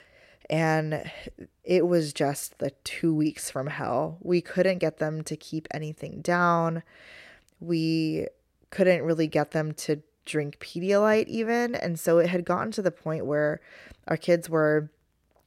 and it was just the two weeks from hell we couldn't get them to keep anything down we couldn't really get them to drink pedialyte even and so it had gotten to the point where our kids were